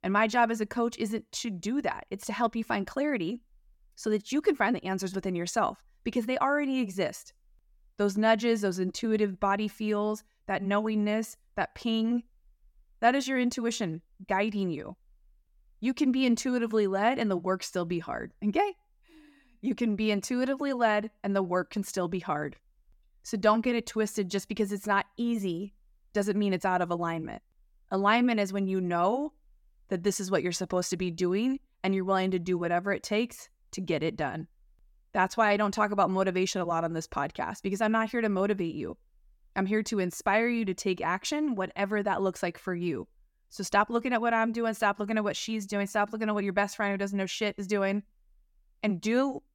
and my job as a coach isn't to do that it's to help you find clarity so that you can find the answers within yourself because they already exist those nudges those intuitive body feels that knowingness that ping that is your intuition guiding you. You can be intuitively led and the work still be hard. Okay. You can be intuitively led and the work can still be hard. So don't get it twisted. Just because it's not easy doesn't mean it's out of alignment. Alignment is when you know that this is what you're supposed to be doing and you're willing to do whatever it takes to get it done. That's why I don't talk about motivation a lot on this podcast because I'm not here to motivate you. I'm here to inspire you to take action, whatever that looks like for you. So stop looking at what I'm doing. Stop looking at what she's doing. Stop looking at what your best friend who doesn't know shit is doing and do